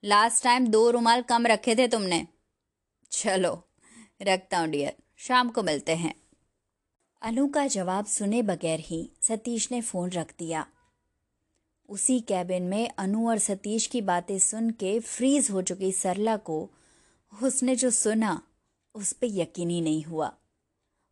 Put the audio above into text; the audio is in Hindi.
लास्ट टाइम दो रुमाल कम रखे थे तुमने चलो रखता हूँ डियर शाम को मिलते हैं अनु का जवाब सुने बगैर ही सतीश ने फोन रख दिया उसी कैबिन में अनु और सतीश की बातें सुन के फ्रीज हो चुकी सरला को उसने जो सुना उस पर यकीनी नहीं हुआ